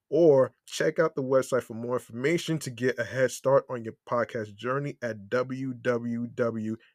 or check out the website for more information to get a head start on your podcast journey at